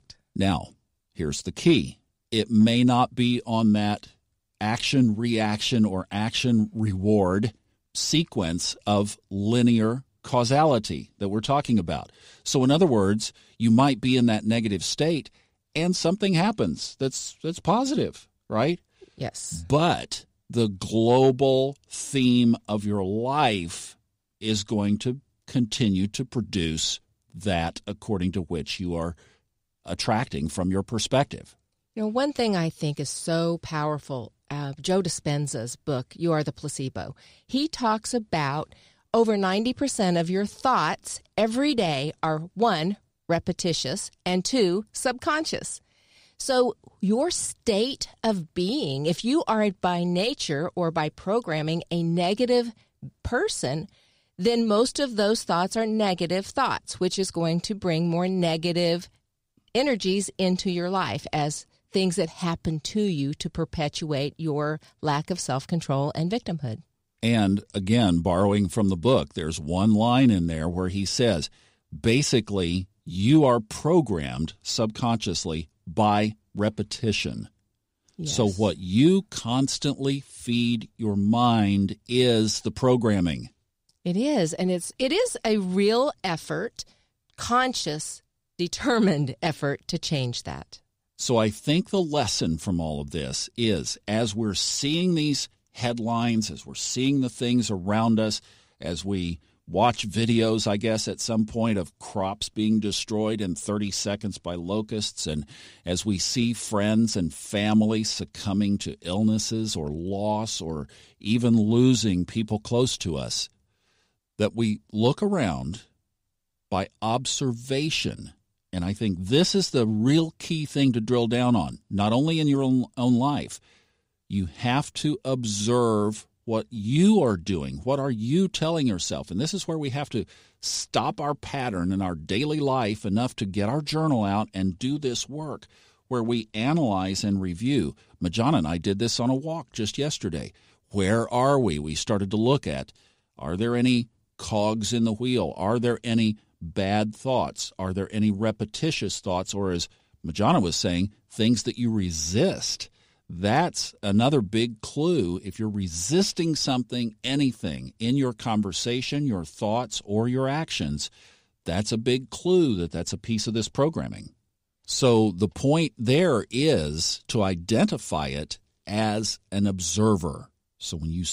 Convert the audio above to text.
Now, here's the key. It may not be on that action reaction or action reward sequence of linear causality that we're talking about. So in other words, you might be in that negative state and something happens that's that's positive, right? Yes. But the global theme of your life is going to continue to produce that according to which you are attracting from your perspective. You know, one thing I think is so powerful uh, Joe Dispenza's book, You Are the Placebo, he talks about over 90% of your thoughts every day are one, repetitious, and two, subconscious. So, your state of being, if you are by nature or by programming a negative person, then most of those thoughts are negative thoughts, which is going to bring more negative energies into your life as things that happen to you to perpetuate your lack of self control and victimhood. And again, borrowing from the book, there's one line in there where he says basically, you are programmed subconsciously by repetition. Yes. So what you constantly feed your mind is the programming. It is, and it's it is a real effort, conscious, determined effort to change that. So I think the lesson from all of this is as we're seeing these headlines, as we're seeing the things around us as we Watch videos, I guess, at some point of crops being destroyed in 30 seconds by locusts, and as we see friends and family succumbing to illnesses or loss or even losing people close to us, that we look around by observation. And I think this is the real key thing to drill down on, not only in your own life, you have to observe. What you are doing, what are you telling yourself? And this is where we have to stop our pattern in our daily life enough to get our journal out and do this work where we analyze and review. Majana and I did this on a walk just yesterday. Where are we? We started to look at are there any cogs in the wheel? Are there any bad thoughts? Are there any repetitious thoughts? Or as Majana was saying, things that you resist. That's another big clue. If you're resisting something, anything in your conversation, your thoughts, or your actions, that's a big clue that that's a piece of this programming. So the point there is to identify it as an observer. So when you